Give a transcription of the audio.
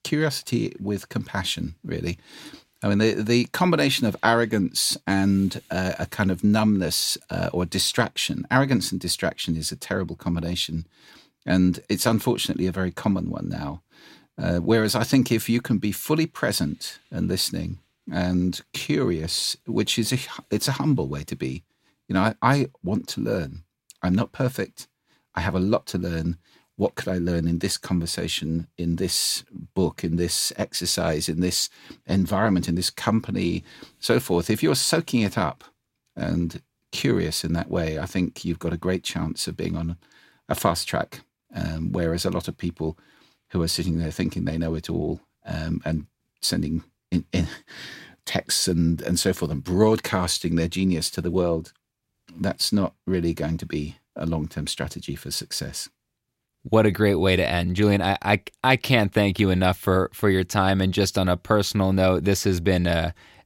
Curiosity with compassion really i mean the the combination of arrogance and uh, a kind of numbness uh, or distraction arrogance and distraction is a terrible combination, and it 's unfortunately a very common one now, uh, whereas I think if you can be fully present and listening and curious, which is it 's a humble way to be you know I, I want to learn i 'm not perfect, I have a lot to learn what could i learn in this conversation, in this book, in this exercise, in this environment, in this company, so forth? if you're soaking it up and curious in that way, i think you've got a great chance of being on a fast track. Um, whereas a lot of people who are sitting there thinking they know it all um, and sending in, in texts and, and so forth and broadcasting their genius to the world, that's not really going to be a long-term strategy for success. What a great way to end. Julian, I I, I can't thank you enough for, for your time. And just on a personal note, this has been a,